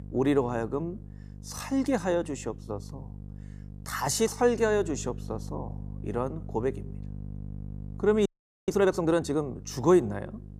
우리로 하여금 살게 하여 주시옵소서 다시 살게 하여 주시옵소서 이런 고백입니다. 그러면 이스라엘 백성들은 지금 죽어 있나요?